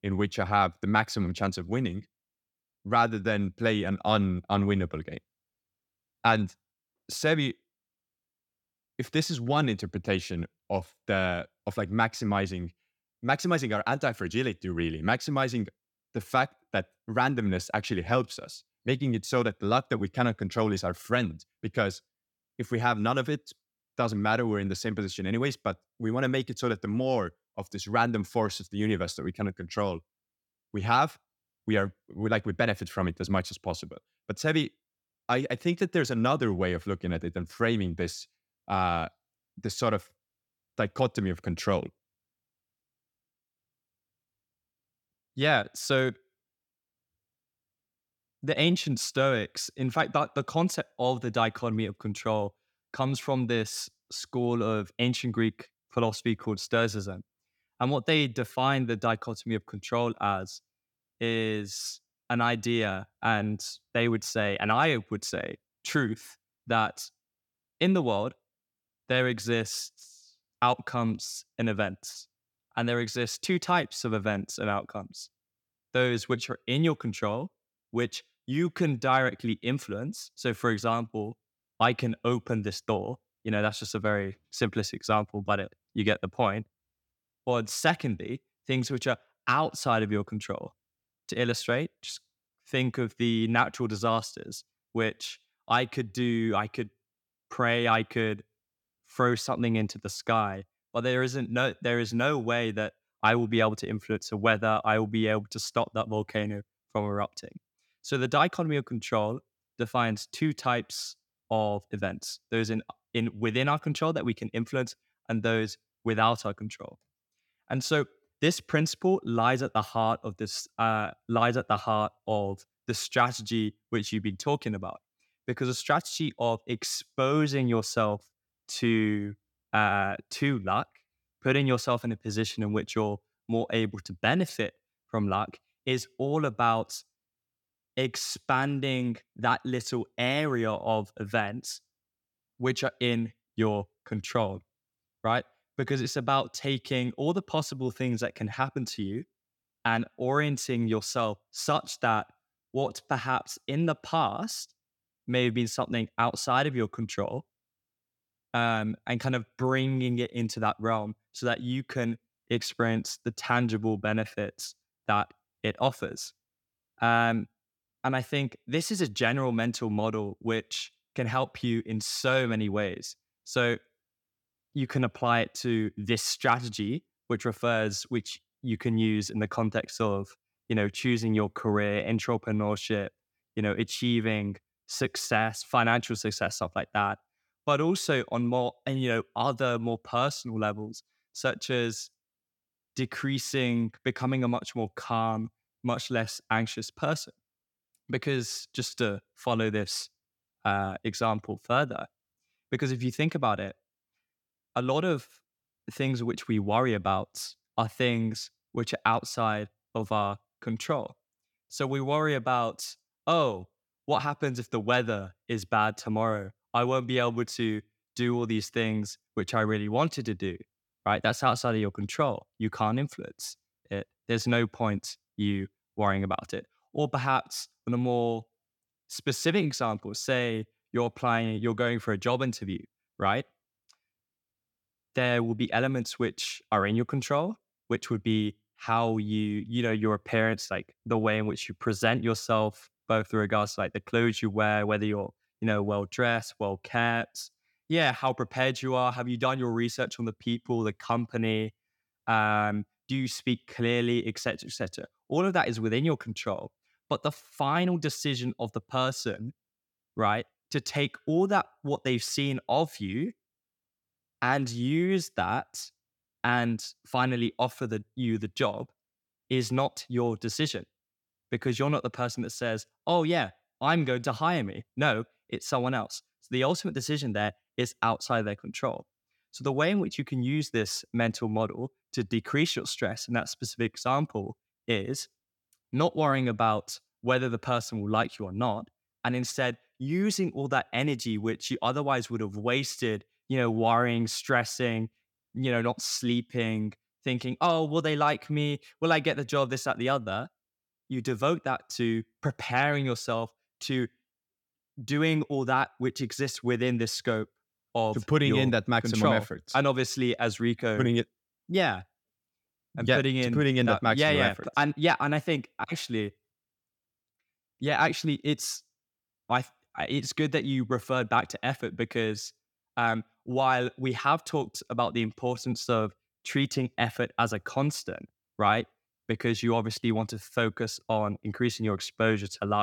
in which I have the maximum chance of winning rather than play an un- unwinnable game? And Sebi, if this is one interpretation of the of like maximizing maximizing our anti-fragility, really, maximizing the fact that randomness actually helps us, making it so that the luck that we cannot control is our friend, because if we have none of it, it doesn't matter. We're in the same position anyways, but we want to make it so that the more of this random force of the universe that we cannot control, we have, we are, we like, we benefit from it as much as possible, but Sebi, I think that there's another way of looking at it and framing this, uh, the sort of dichotomy of control. Yeah, so the ancient stoics, in fact, that the concept of the dichotomy of control comes from this school of ancient Greek philosophy called stoicism. And what they define the dichotomy of control as is an idea and they would say, and I would say, truth that in the world there exists outcomes and events. And there exist two types of events and outcomes those which are in your control, which you can directly influence. So, for example, I can open this door. You know, that's just a very simplest example, but it, you get the point. Or, secondly, things which are outside of your control. To illustrate, just think of the natural disasters, which I could do, I could pray, I could throw something into the sky. But there isn't no. There is no way that I will be able to influence the weather. I will be able to stop that volcano from erupting. So the dichotomy of control defines two types of events: those in in within our control that we can influence, and those without our control. And so this principle lies at the heart of this. Uh, lies at the heart of the strategy which you've been talking about, because a strategy of exposing yourself to uh, to luck, putting yourself in a position in which you're more able to benefit from luck is all about expanding that little area of events which are in your control, right? Because it's about taking all the possible things that can happen to you and orienting yourself such that what perhaps in the past may have been something outside of your control. Um, and kind of bringing it into that realm so that you can experience the tangible benefits that it offers um, and i think this is a general mental model which can help you in so many ways so you can apply it to this strategy which refers which you can use in the context of you know choosing your career entrepreneurship you know achieving success financial success stuff like that But also on more, and you know, other more personal levels, such as decreasing, becoming a much more calm, much less anxious person. Because just to follow this uh, example further, because if you think about it, a lot of things which we worry about are things which are outside of our control. So we worry about, oh, what happens if the weather is bad tomorrow? I won't be able to do all these things which I really wanted to do, right? That's outside of your control. You can't influence it. There's no point you worrying about it. Or perhaps in a more specific example, say you're applying, you're going for a job interview, right? There will be elements which are in your control, which would be how you, you know, your appearance, like the way in which you present yourself, both in regards to like the clothes you wear, whether you're you know, well dressed, well kept, yeah. How prepared you are? Have you done your research on the people, the company? Um, do you speak clearly, etc., cetera, etc.? Cetera. All of that is within your control. But the final decision of the person, right, to take all that what they've seen of you, and use that, and finally offer the you the job, is not your decision, because you're not the person that says, "Oh yeah, I'm going to hire me." No it's someone else so the ultimate decision there is outside their control so the way in which you can use this mental model to decrease your stress in that specific example is not worrying about whether the person will like you or not and instead using all that energy which you otherwise would have wasted you know worrying stressing you know not sleeping thinking oh will they like me will i get the job this at the other you devote that to preparing yourself to Doing all that which exists within the scope of putting in that maximum effort. And obviously as Rico putting it Yeah. And yep, putting in putting in that, that maximum yeah, yeah. effort. And yeah, and I think actually Yeah, actually it's I it's good that you referred back to effort because um while we have talked about the importance of treating effort as a constant, right? Because you obviously want to focus on increasing your exposure to